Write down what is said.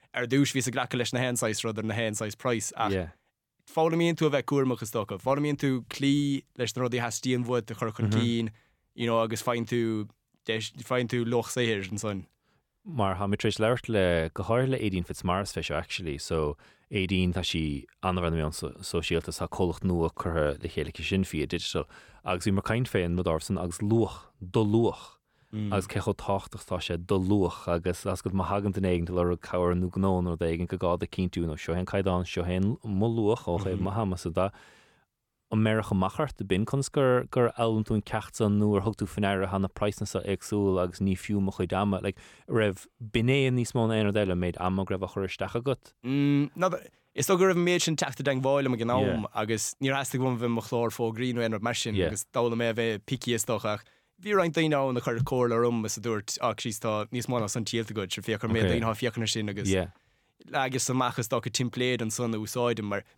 us, visa Glacalish and hand size rather than a hand size price. Ach, yeah. Följ mig in i en kurs med Stockholm. Följ mig in till att läs den röda stenen, vad det är för att Jag är bra på att lära mig. Jag har lärt mig socialt och har lärt mig mycket. Jag har lärt mig mycket. Jag har lärt då mycket. Agus ceo táchtachtá sé do luo agus go mahagan den éigentil ar a caharú gón or dhéigenn goád ún, seohéan caiiddá seohé molúach óché é ma hamas mer go machartt de bincógur gur almnún ce an nuair houltú finéir a na pranasa agúúl agus ní fiúach chu dama, raibh binnéon ní má aonar a déile méid am gr rabh chuiristecha go. Istó guribh méid sin teta denngháile a gnám, agus níor eúm bfuh mo chlár fógriúé meisisin, agus dála mé bheith pikitoach. I so okay, had a friend who played for me when a kid and yeah. he goals,